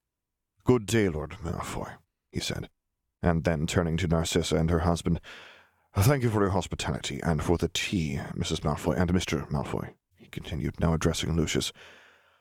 Good day, Lord Malfoy, he said, and then turning to Narcissa and her husband. Thank you for your hospitality, and for the tea, Mrs. Malfoy, and Mr. Malfoy, he continued, now addressing Lucius.